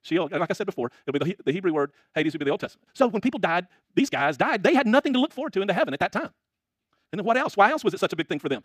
sheol like i said before it'll be the, he- the hebrew word hades would be the old testament so when people died these guys died they had nothing to look forward to in the heaven at that time and then what else? Why else was it such a big thing for them?